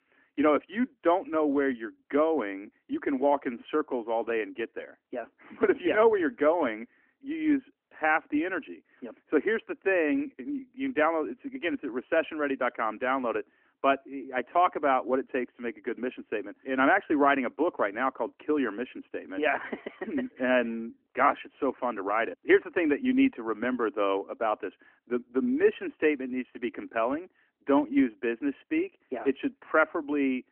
You know, if you don't know where you're going, you can walk in circles all day and get there. Yeah. But if you yeah. know where you're going, you use half the energy Yep. so here's the thing and you can download it's again it's at recessionready.com download it but I talk about what it takes to make a good mission statement. And I'm actually writing a book right now called Kill Your Mission Statement. Yeah. and, and gosh, it's so fun to write it. Here's the thing that you need to remember, though, about this the the mission statement needs to be compelling. Don't use business speak, yeah. it should preferably